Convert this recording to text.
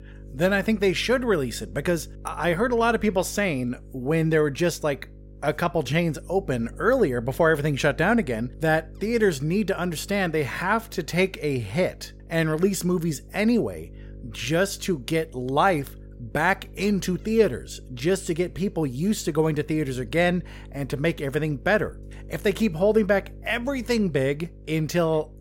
then I think they should release it. Because I heard a lot of people saying when there were just like a couple chains open earlier before everything shut down again that theaters need to understand they have to take a hit and release movies anyway just to get life back into theaters, just to get people used to going to theaters again and to make everything better. If they keep holding back everything big until